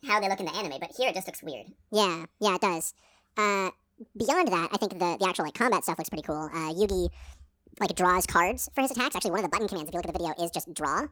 how they look in the anime, but here it just looks weird. Yeah, yeah, it does. Uh beyond that i think the the actual like combat stuff looks pretty cool uh yugi like draws cards for his attacks actually one of the button commands if you look at the video is just draw uh